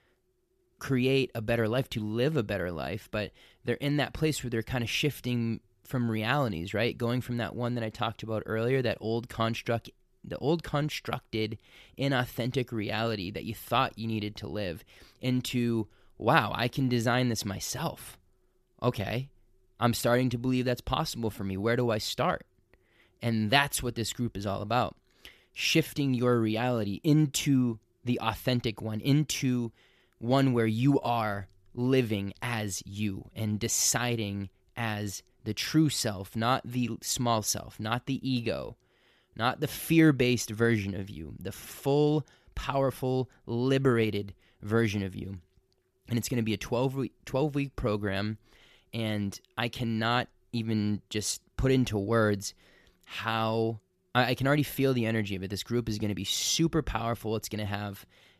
create a better life, to live a better life, but they're in that place where they're kind of shifting from realities, right? Going from that one that I talked about earlier, that old construct, the old constructed, inauthentic reality that you thought you needed to live into, wow, I can design this myself. Okay. I'm starting to believe that's possible for me. Where do I start? And that's what this group is all about shifting your reality into the authentic one, into one where you are living as you and deciding as the true self, not the small self, not the ego, not the fear based version of you, the full, powerful, liberated version of you. And it's gonna be a 12 week program. And I cannot even just put into words how I can already feel the energy of it. this group is going to be super powerful. It's gonna have